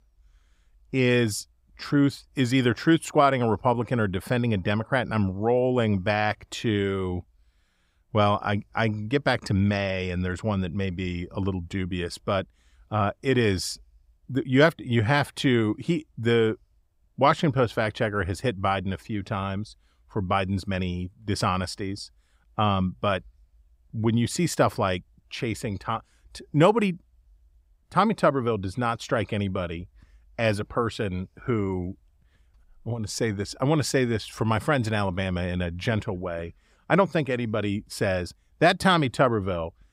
is truth is either truth squatting a Republican or defending a Democrat and I'm rolling back to well, I, I get back to May and there's one that may be a little dubious, but uh, it is you have to, you have to he the Washington Post fact checker has hit Biden a few times for Biden's many dishonesties. Um, but when you see stuff like chasing Tom, t- nobody Tommy Tuberville does not strike anybody. As a person who, I want to say this, I want to say this for my friends in Alabama in a gentle way. I don't think anybody says that Tommy Tuberville,